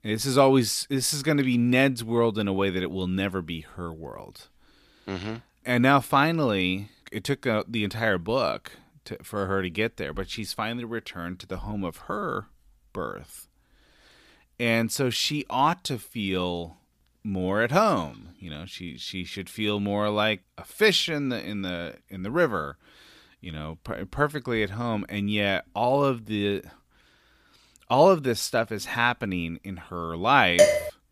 this is always this is going to be Ned's world in a way that it will never be her world. Mm-hmm. And now, finally, it took uh, the entire book to, for her to get there. But she's finally returned to the home of her birth, and so she ought to feel more at home. You know, she, she should feel more like a fish in the in the, in the river, you know, per- perfectly at home. And yet, all of the all of this stuff is happening in her life.